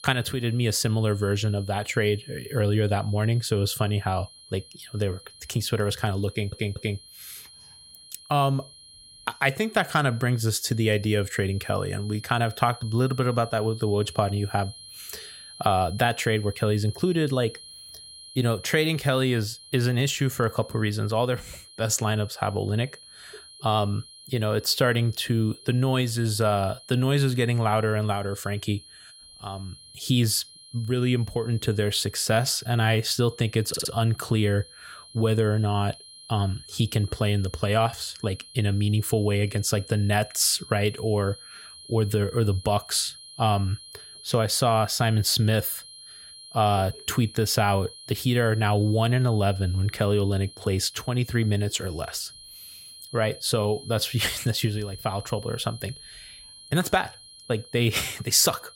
kind of tweeted me a similar version of that trade earlier that morning. So it was funny how like you know they were the King's Twitter was kind of looking. Um I think that kind of brings us to the idea of trading Kelly. And we kind of talked a little bit about that with the Woj pod, and you have uh that trade where Kelly's included, like you know, trading Kelly is is an issue for a couple of reasons. All their best lineups have O Linux. Um you know, it's starting to. The noise is uh, the noise is getting louder and louder. Frankie, um, he's really important to their success, and I still think it's unclear whether or not um, he can play in the playoffs, like in a meaningful way against like the Nets, right, or or the or the Bucks. Um, so I saw Simon Smith uh, tweet this out: The Heat are now one in eleven when Kelly O'Lenick plays twenty-three minutes or less. Right, so that's that's usually like foul trouble or something, and that's bad. Like they they suck